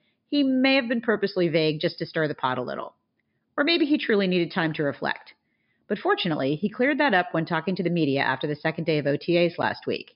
he may have been purposely vague just to stir the pot a little. Or maybe he truly needed time to reflect. But fortunately, he cleared that up when talking to the media after the second day of OTAs last week.